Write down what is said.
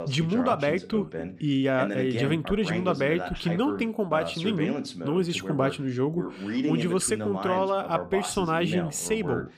De mundo aberto e a, de aventura de mundo aberto que não tem combate nenhum, não existe combate no jogo, onde você controla a personagem Sable,